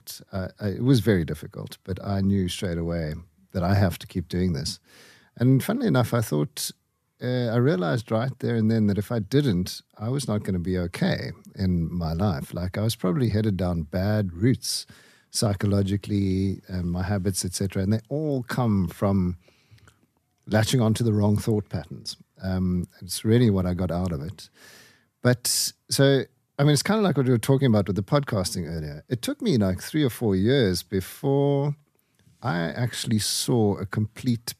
I, I, it was very difficult, but I knew straight away that I have to keep doing this. And funnily enough, I thought... Uh, I realized right there and then that if I didn't, I was not going to be okay in my life. Like I was probably headed down bad routes, psychologically, um, my habits, etc. And they all come from latching onto the wrong thought patterns. Um, it's really what I got out of it. But so I mean, it's kind of like what we were talking about with the podcasting earlier. It took me like three or four years before I actually saw a complete